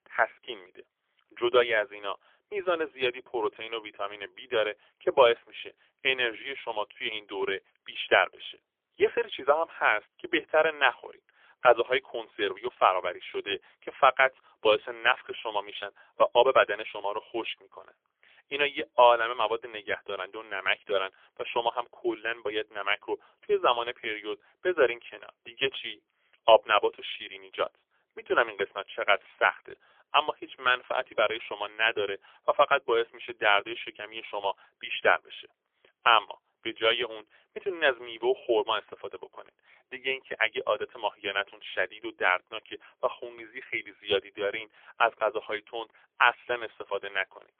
تسکین میده جدای از اینا میزان زیادی پروتئین و ویتامین B داره که باعث میشه انرژی شما توی این دوره بیشتر بشه. یه سری چیزا هم هست که بهتر نخورید. غذاهای کنسروی و فرآوری شده که فقط باعث نفخ شما میشن و آب بدن شما رو خشک میکنن. اینا یه عالمه مواد نگه دارند و نمک دارن و شما هم کلا باید نمک رو توی زمان پریود بذارین کنار. دیگه چی؟ آب نبات و شیرینی جات. میدونم این قسمت چقدر سخته اما هیچ منفعتی برای شما نداره و فقط باعث میشه دردای شکمی شما بیشتر بشه. اما به جای اون میتونین از میوه و خرما استفاده بکنین دیگه اینکه اگه عادت ماهیانتون شدید و دردناکه و خونریزی خیلی زیادی دارین از غذاهای تند اصلا استفاده نکنین